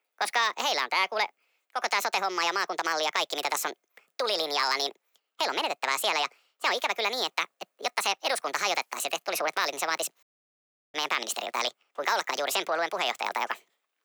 Koska heillä on tämä kuule, koko tämä sote ja maakuntamalli ja kaikki, mitä tässä on tulilinjalla, niin heillä on menetettävää siellä ja se on ikävä kyllä niin, että, että Jotta se eduskunta hajotettaisiin ja tulisi uudet vaalit, niin se vaatisi sitten meidän pääministeriltä, eli kuinka ollakaan juuri sen puolueen puheenjohtajalta, joka,